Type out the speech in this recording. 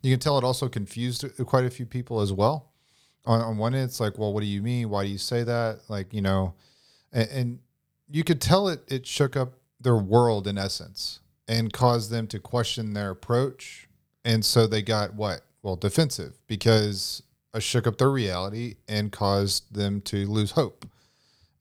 you can tell it also confused quite a few people as well. On, on one, it's like, well, what do you mean? Why do you say that? Like you know, and, and you could tell it it shook up their world in essence. And caused them to question their approach, and so they got what? Well, defensive because I shook up their reality and caused them to lose hope.